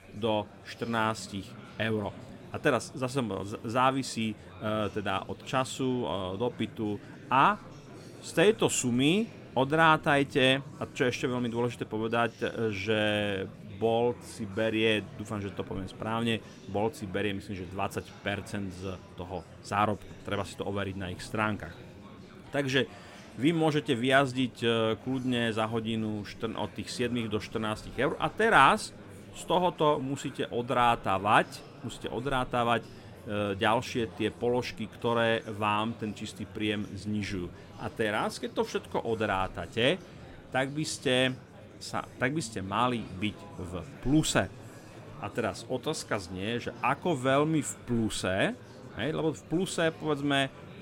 do 14 eur. A teraz zase závisí teda od času, dopytu a z tejto sumy, odrátajte a čo je ešte veľmi dôležité povedať že Bolt si berie dúfam, že to poviem správne Bolt si berie myslím, že 20% z toho zárobku treba si to overiť na ich stránkach takže vy môžete vyjazdiť kľudne za hodinu štrn, od tých 7 do 14 eur a teraz z tohoto musíte odrátavať musíte odrátavať ďalšie tie položky, ktoré vám ten čistý príjem znižujú. A teraz, keď to všetko odrátate, tak by ste, sa, tak by ste mali byť v pluse. A teraz otázka znie, že ako veľmi v pluse, hej, lebo v pluse povedzme